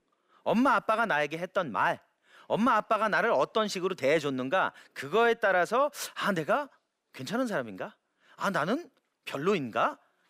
엄마 아빠가 나에게 했던 말, 엄마 아빠가 나를 어떤 식으로 대해줬는가 그거에 따라서 아, 내가 괜찮은 사람인가? 아, 나는 별로인가?